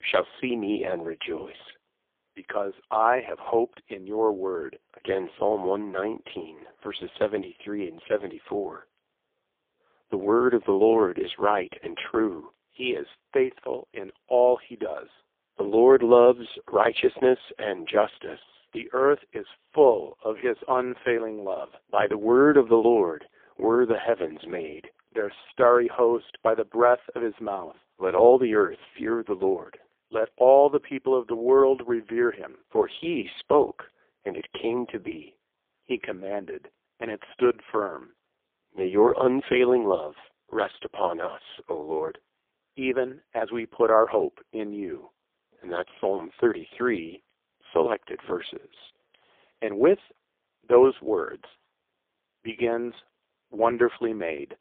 shall see me and rejoice. Because I have hoped in your word. Again, Psalm 119, verses 73 and 74. The word of the Lord is right and true, he is faithful in all he does. The Lord loves righteousness and justice, the earth is full of his unfailing love. By the word of the Lord were the heavens made. Their starry host by the breath of his mouth. Let all the earth fear the Lord. Let all the people of the world revere him. For he spoke, and it came to be. He commanded, and it stood firm. May your unfailing love rest upon us, O Lord, even as we put our hope in you. And that's Psalm 33, selected verses. And with those words begins, wonderfully made.